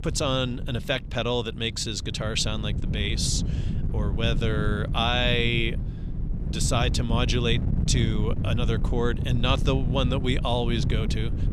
puts on an effect pedal that makes his guitar sound like the bass or whether I. Decide to modulate to another chord and not the one that we always go to,